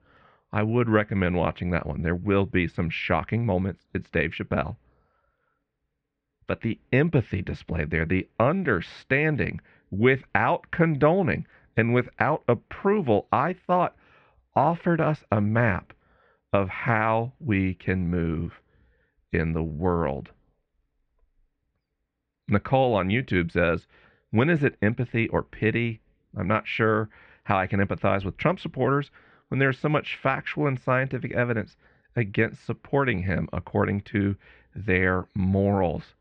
I would recommend watching that one. There will be some shocking moments. It's Dave Chappelle. But the empathy displayed there, the understanding without condoning and without approval, I thought offered us a map. Of how we can move in the world. Nicole on YouTube says, When is it empathy or pity? I'm not sure how I can empathize with Trump supporters when there's so much factual and scientific evidence against supporting him according to their morals.